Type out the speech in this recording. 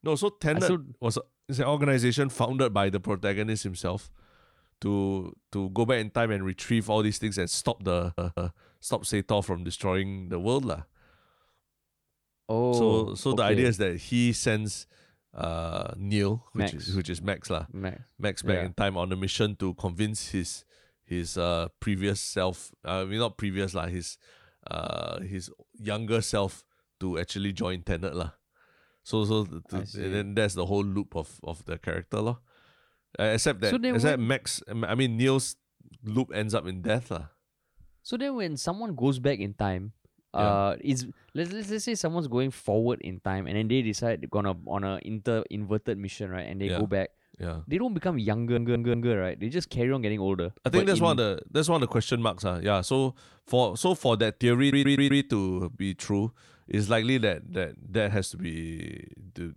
No, so Tenet said- was a, an organization founded by the protagonist himself to to go back in time and retrieve all these things and stop the stop Sator from destroying the world. La. Oh so, so okay. the idea is that he sends uh Neil, which Max. is which is Max Max. Max. back yeah. in time on a mission to convince his his uh previous self. I mean, not previous like his uh his younger self to actually join Tenet la. so so to, and then there's the whole loop of of the character la. Uh, except that so that max i mean neil's loop ends up in death la. so then when someone goes back in time yeah. uh is let's, let's say someone's going forward in time and then they decide to go on an inter-inverted mission right and they yeah. go back yeah. They don't become younger, right? They just carry on getting older. I think but that's in- one of the that's one of the question marks, are huh? Yeah. So for so for that theory to be true, it's likely that that, that has to be to,